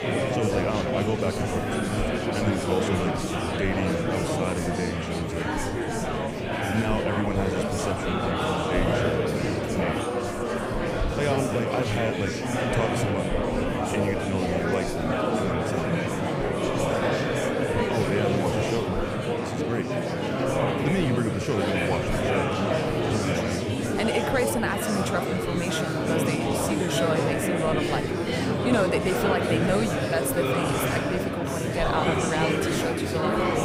So it's like, I don't know. I go back and forth between that. And then it's also like dating outside of the dating shows like now everyone has this perception of you from the dating show yeah. that like you can't like I don't like I've had like if you talk to someone and you get to know them and you like them and then it's like like oh they haven't watched the show. Like this is great. The minute you bring up the show, they're gonna watch the show. Yeah, yeah, yeah. You know what I sure. mean? And it creates an asymmetry of information because they see the show and they see a lot of, like, you know, they, they feel like they know you. That's the thing. It's like difficult when you get out of a reality show to feel like